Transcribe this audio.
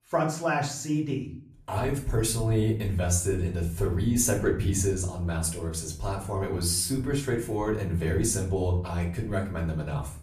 front slash cd. I've personally invested into three separate pieces on Masterworks' platform. It was super straightforward and very simple. I couldn't recommend them enough.